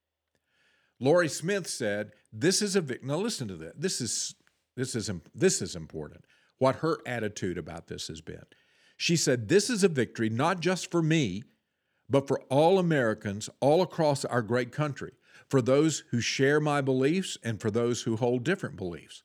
Lori Smith said, This is a victory. Now, listen to this. This, is, this. is This is important what her attitude about this has been. She said, This is a victory, not just for me, but for all Americans all across our great country, for those who share my beliefs and for those who hold different beliefs.